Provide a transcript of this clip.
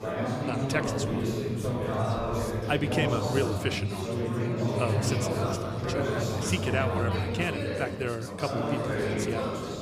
not a texas one i became a real aficionado of Cincinnati style chili and I seek it out wherever I can and in fact there are a couple of people here in Seattle